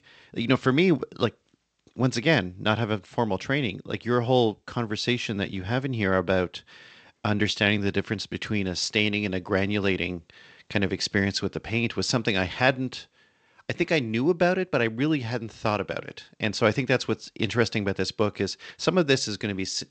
you know, for me, like once again, not have a formal training. Like your whole conversation that you have in here about understanding the difference between a staining and a granulating kind of experience with the paint was something I hadn't i think i knew about it but i really hadn't thought about it and so i think that's what's interesting about this book is some of this is going to be